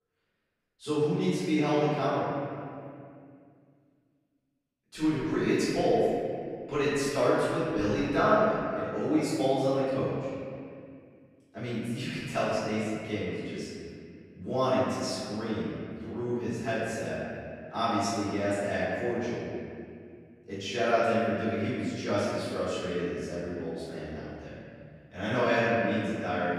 so who needs to be held accountable to a degree it's both but it starts with billy donovan it always falls on the coach. i mean you could tell stacy king was just wanting to scream through his headset obviously he has to act cordial. And shout out to him for doing He was just as frustrated as every Bulls fan out there. And I know Adam Amin's a diehard